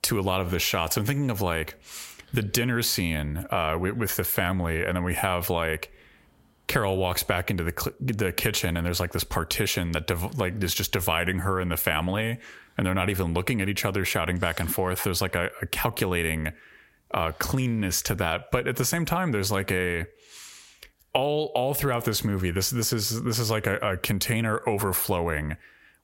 to a lot of the shots. I'm thinking of like the dinner scene uh, with, with the family, and then we have like Carol walks back into the cl- the kitchen and there's like this partition that div- like is just dividing her and the family. And they're not even looking at each other shouting back and forth. There's like a, a calculating uh, cleanness to that. But at the same time, there's like a all all throughout this movie, this this is this is like a, a container overflowing.